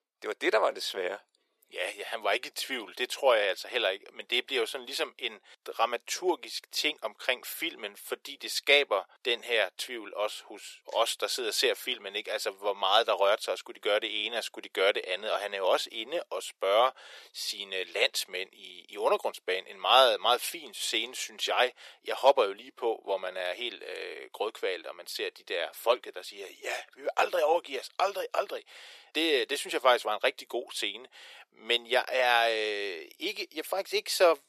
Det var det, der var det svære. Ja, ja, han var ikke i tvivl, det tror jeg altså heller ikke. Men det bliver jo sådan ligesom en dramaturgisk ting omkring filmen, fordi det skaber den her tvivl også hos os, der sidder og ser filmen. ikke? Altså hvor meget der rørte sig, og skulle de gøre det ene, og skulle de gøre det andet. Og han er jo også inde og spørger sine landsmænd i, i Undergrundsbanen. En meget, meget fin scene, synes jeg. Jeg hopper jo lige på, hvor man er helt øh, grådkvald, og man ser de der folk, der siger, ja, vi vil aldrig overgive os. Aldrig, aldrig. Det, det synes jeg faktisk var en rigtig god scene. Men jeg er ikke... Jeg er faktisk ikke så...